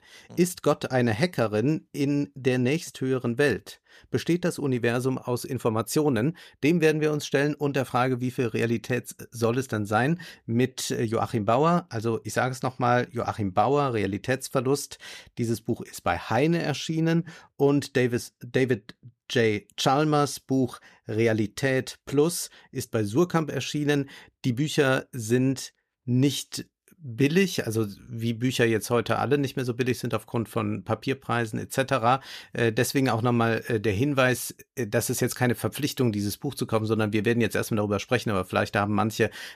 ist gott eine hackerin in der nächsthöheren welt Besteht das Universum aus Informationen? Dem werden wir uns stellen und der Frage, wie viel Realität soll es dann sein mit Joachim Bauer. Also, ich sage es nochmal, Joachim Bauer, Realitätsverlust. Dieses Buch ist bei Heine erschienen und Davis, David J. Chalmers Buch Realität Plus ist bei Surkamp erschienen. Die Bücher sind nicht Billig, also wie Bücher jetzt heute alle nicht mehr so billig sind aufgrund von Papierpreisen etc. Deswegen auch nochmal der Hinweis, das ist jetzt keine Verpflichtung, dieses Buch zu kommen, sondern wir werden jetzt erstmal darüber sprechen, aber vielleicht haben manche